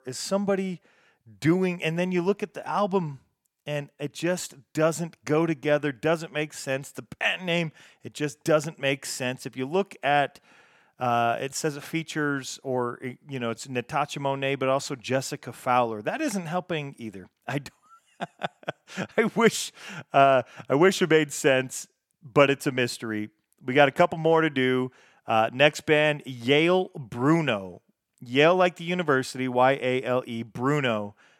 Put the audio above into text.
is somebody doing? And then you look at the album and it just doesn't go together. Doesn't make sense. The band name. It just doesn't make sense. If you look at uh, it says it features or you know it's natasha monet but also jessica fowler that isn't helping either i, don't, I, wish, uh, I wish it made sense but it's a mystery we got a couple more to do uh, next band yale bruno yale like the university y-a-l-e bruno